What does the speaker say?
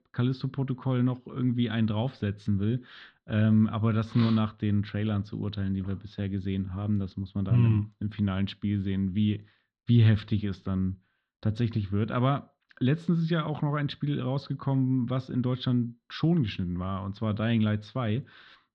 Callisto-Protokoll noch irgendwie einen draufsetzen will. Ähm, aber das nur nach den Trailern zu urteilen, die wir bisher gesehen haben. Das muss man dann hm. im, im finalen Spiel sehen, wie wie heftig es dann tatsächlich wird. Aber letztens ist ja auch noch ein Spiel rausgekommen, was in Deutschland schon geschnitten war, und zwar Dying Light 2.